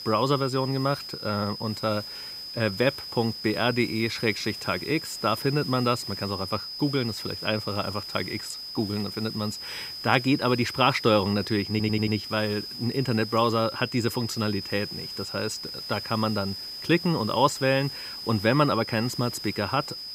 Browser Version gemacht äh, unter web.br.de-tagx, da findet man das. Man kann es auch einfach googeln, das ist vielleicht einfacher, einfach tagx googeln, dann findet man es. Da geht aber die Sprachsteuerung natürlich nicht, weil ein Internetbrowser hat diese Funktionalität nicht. Das heißt, da kann man dann klicken und auswählen und wenn man aber keinen Smart Speaker hat